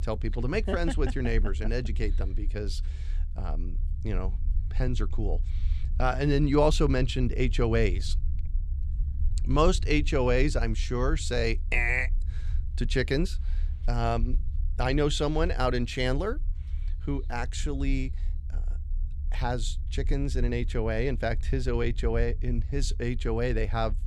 tell people to make friends with your neighbors and educate them because um, you know pens are cool. Uh, and then you also mentioned HOAs. Most HOAs, I'm sure say eh, to chickens. Um, I know someone out in Chandler who actually uh, has chickens in an HOA in fact his HOA in his HOA they have